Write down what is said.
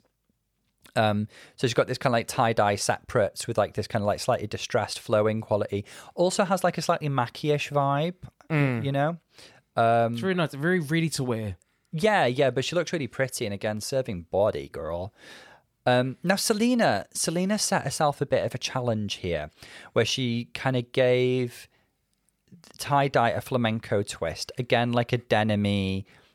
Um, so she's got this kind of like tie-dye separates with like this kind of like slightly distressed flowing quality also has like a slightly mackey-ish vibe mm. you know um, it's really nice really to wear yeah yeah but she looks really pretty and again serving body girl um, now Selena Selena set herself a bit of a challenge here where she kind of gave the tie-dye a flamenco twist again like a denim